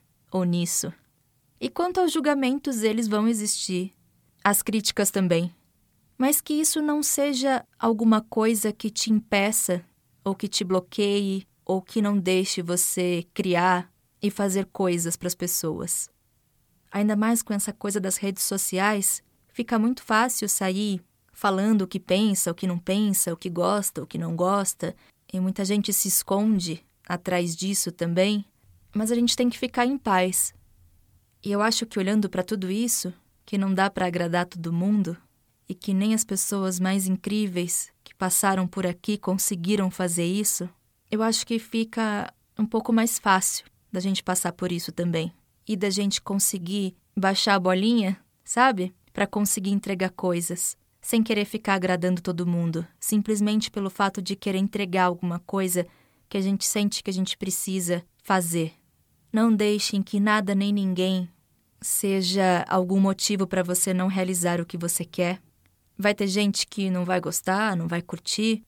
ou nisso. E quanto aos julgamentos, eles vão existir. As críticas também. Mas que isso não seja alguma coisa que te impeça, ou que te bloqueie, ou que não deixe você criar. E fazer coisas para as pessoas. Ainda mais com essa coisa das redes sociais, fica muito fácil sair falando o que pensa, o que não pensa, o que gosta, o que não gosta, e muita gente se esconde atrás disso também, mas a gente tem que ficar em paz. E eu acho que olhando para tudo isso, que não dá para agradar todo mundo e que nem as pessoas mais incríveis que passaram por aqui conseguiram fazer isso, eu acho que fica um pouco mais fácil. Da gente passar por isso também e da gente conseguir baixar a bolinha, sabe? Para conseguir entregar coisas sem querer ficar agradando todo mundo, simplesmente pelo fato de querer entregar alguma coisa que a gente sente que a gente precisa fazer. Não deixem que nada nem ninguém seja algum motivo para você não realizar o que você quer. Vai ter gente que não vai gostar, não vai curtir,